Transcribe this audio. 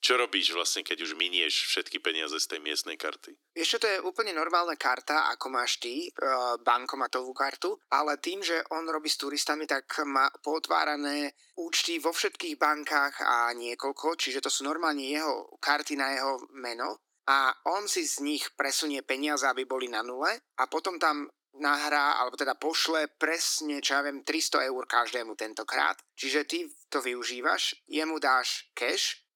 čo robíš vlastne, keď už minieš všetky peniaze z tej miestnej karty? Ešte to je úplne normálna karta, ako máš ty, bankomatovú má kartu, ale tým, že on robí s turistami, tak má potvárané účty vo všetkých bankách a niekoľko, čiže to sú normálne jeho karty na jeho meno, a on si z nich presunie peniaze, aby boli na nule a potom tam nahrá, alebo teda pošle presne, čo ja viem, 300 eur každému tentokrát. Čiže ty to využívaš, jemu dáš cash